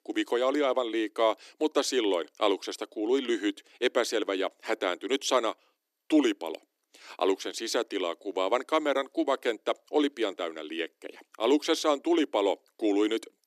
oli aivan liikaa. Mutta silloin aluksesta kuului lyhyt, epäselvä ja hätääntynyt sana tulipalo. Aluksen sisätilaa kuvaavan kameran kuvakenttä oli pian täynnä liekkejä. Aluksessa on tulipalo, kuului nyt